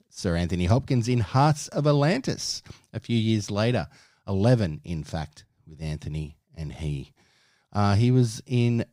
Sir Anthony Hopkins in Hearts of Atlantis a few years later. Eleven, in fact, with Anthony and he. Uh, he was in